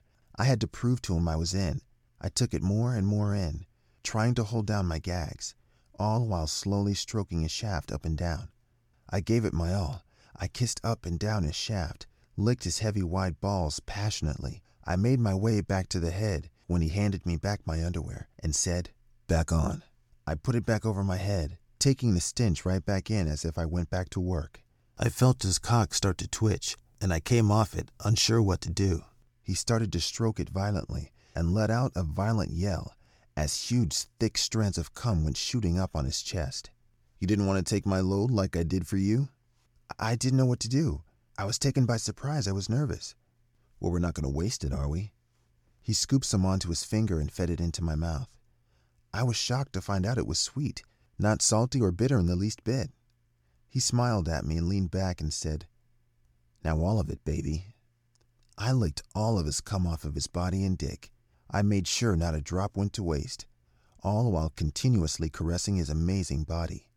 I had to prove to him I was in. I took it more and more in, trying to hold down my gags, all while slowly stroking his shaft up and down. I gave it my all. I kissed up and down his shaft, licked his heavy, wide balls passionately. I made my way back to the head when he handed me back my underwear and said, Back on. I put it back over my head, taking the stench right back in as if I went back to work. I felt his cock start to twitch, and I came off it, unsure what to do. He started to stroke it violently and let out a violent yell as huge, thick strands of cum went shooting up on his chest. You didn't want to take my load like I did for you? I didn't know what to do. I was taken by surprise. I was nervous. Well, we're not gonna waste it, are we? He scooped some onto his finger and fed it into my mouth. I was shocked to find out it was sweet, not salty or bitter in the least bit. He smiled at me and leaned back and said, Now all of it, baby. I licked all of his cum off of his body and dick. I made sure not a drop went to waste, all while continuously caressing his amazing body.